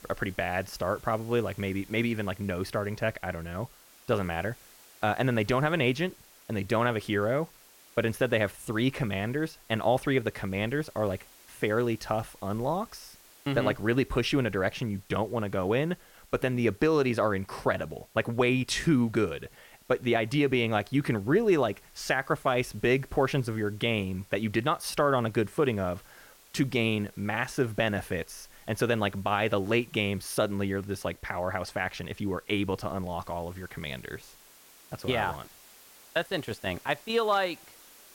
a pretty bad start, probably. Like maybe maybe even like no starting tech. I don't know. Doesn't matter. Uh, and then they don't have an agent and they don't have a hero, but instead they have three commanders, and all three of the commanders are like fairly tough unlocks mm-hmm. that like really push you in a direction you don't want to go in. But then the abilities are incredible, like way too good. But the idea being like you can really like sacrifice big portions of your game that you did not start on a good footing of to gain massive benefits and so then like by the late game suddenly you're this like powerhouse faction if you were able to unlock all of your commanders that's what yeah. i want that's interesting i feel like